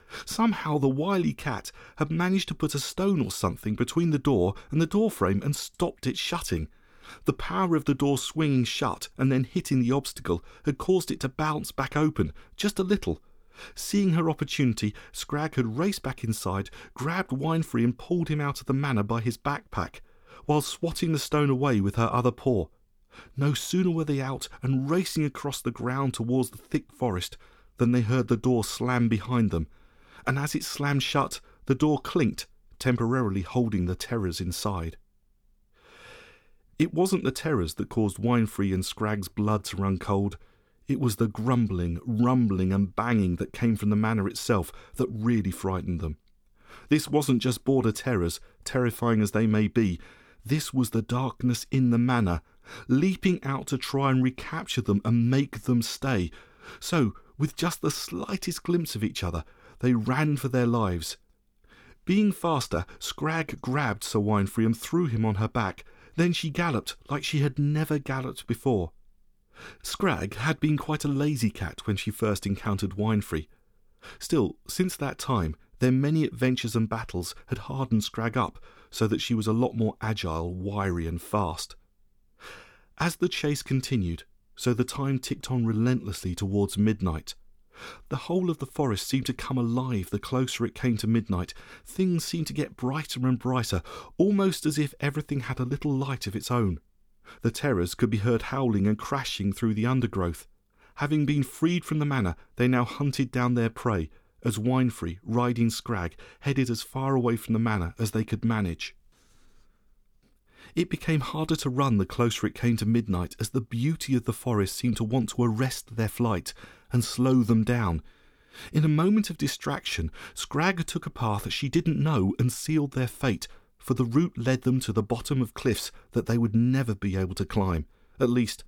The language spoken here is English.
Somehow the wily cat had managed to put a stone or something between the door and the door frame and stopped it shutting. The power of the door swinging shut and then hitting the obstacle had caused it to bounce back open just a little. Seeing her opportunity, Scragg had raced back inside, grabbed Winefree and pulled him out of the manor by his backpack, while swatting the stone away with her other paw. No sooner were they out and racing across the ground towards the thick forest than they heard the door slam behind them, and as it slammed shut, the door clinked, temporarily holding the terrors inside. It wasn't the terrors that caused Winefree and Scragg's blood to run cold it was the grumbling rumbling and banging that came from the manor itself that really frightened them this wasn't just border terrors terrifying as they may be this was the darkness in the manor leaping out to try and recapture them and make them stay so with just the slightest glimpse of each other they ran for their lives being faster scrag grabbed sir winefree and threw him on her back then she galloped like she had never galloped before Scragg had been quite a lazy cat when she first encountered Winefree still since that time their many adventures and battles had hardened Scragg up so that she was a lot more agile wiry and fast as the chase continued so the time ticked on relentlessly towards midnight the whole of the forest seemed to come alive the closer it came to midnight things seemed to get brighter and brighter almost as if everything had a little light of its own the terrors could be heard howling and crashing through the undergrowth. Having been freed from the manor, they now hunted down their prey, as Winefree, riding Scrag, headed as far away from the manor as they could manage. It became harder to run the closer it came to midnight, as the beauty of the forest seemed to want to arrest their flight and slow them down. In a moment of distraction, Scrag took a path that she didn't know and sealed their fate. For the route led them to the bottom of cliffs that they would never be able to climb, at least